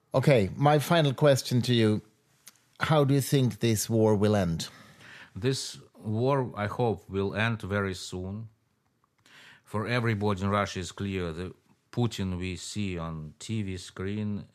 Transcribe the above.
okay my final question to you how do you think this war will end this war i hope will end very soon for everybody in russia is clear the putin we see on tv screen